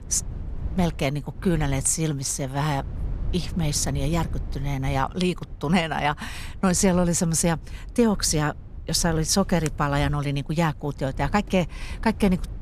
melkein niin kyynäleet silmissä ja vähän – ihmeissäni ja järkyttyneenä ja liikuttuneena. Ja noin siellä oli sellaisia teoksia, joissa oli sokeripala ja ne oli niin kuin jääkuutioita ja kaikkea, kaikkea niin kuin